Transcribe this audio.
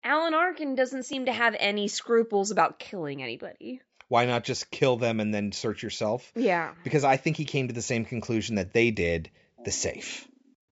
Alan Arkin doesn't seem to have any scruples about killing anybody. Why not just kill them and then search yourself? Yeah. Because I think he came to the same conclusion that they did. The safe.